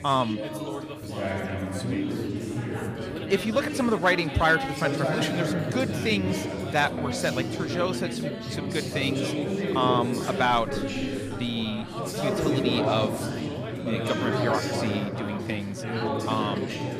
um if you look at some of the writing prior to the French Revolution, there's some good things that were said. Like Turgot said some some good things um, about the futility of you know, government bureaucracy doing things. Um,